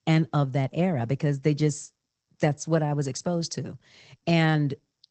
and of that era, because they just—that's what I was exposed to. And